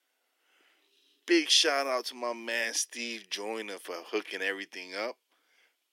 Big shout out to my man, Steve Joiner for hooking everything up.